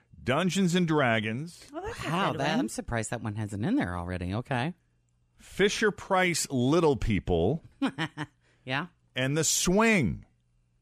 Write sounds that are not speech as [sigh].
Dungeons and Dragons. Oh, that's wow, a that one. I'm surprised that one hasn't in there already. Okay. Fisher-Price Little People. [laughs] yeah. And the swing.